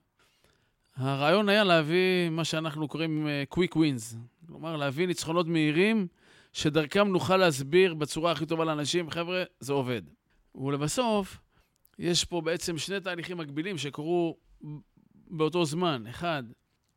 הרעיון היה להביא מה שאנחנו קוראים quick wins. כלומר, להביא ניצחונות מהירים שדרכם נוכל להסביר בצורה הכי טובה לאנשים, חבר'ה, זה עובד. ולבסוף, יש פה בעצם שני תהליכים מקבילים שקרו באותו זמן. אחד,